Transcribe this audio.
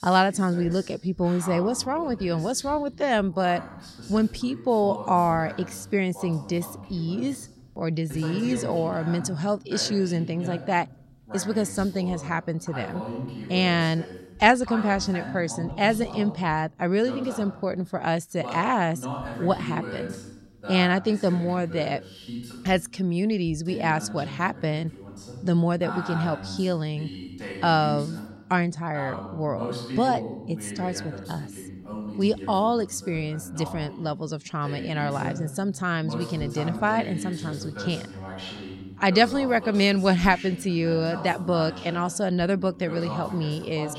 A lot of times we look at people and we say, What's wrong with you and what's wrong with them? But when people are experiencing dis ease or disease or mental health issues and things like that, it's because something has happened to them. And as a compassionate person, as an empath, I really think it's important for us to ask what happened. And I think the more that as communities we ask what happened, the more that we can help healing of. Our entire world, but it starts with us. We all experience different levels of trauma in our lives, and sometimes we can identify it and sometimes we can't. I definitely recommend What Happened to You, that book, and also another book that really helped me is